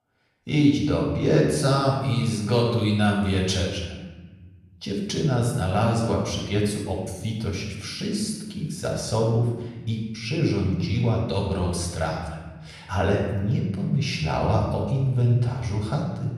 Idź do pieca i zgotuj nam wieczerze. Dziewczyna znalazła przy piecu obfitość wszystkich zasobów i przyrządziła dobrą strawę. Ale nie pomyślała o inwentarzu chaty.